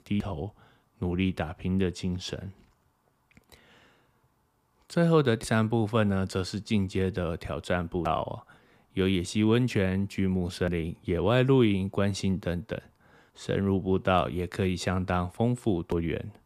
低头、努力打拼的精神。最后的第三部分呢，则是进阶的挑战步道、哦，有野溪温泉、巨木森林、野外露营、观星等等。深入步道也可以相当丰富多元